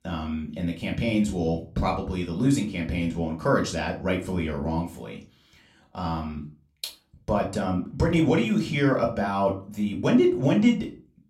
Um, and the campaigns will probably, the losing campaigns will encourage that, rightfully or wrongfully. Um, but um, Brittany, what do you hear about the, when did, when did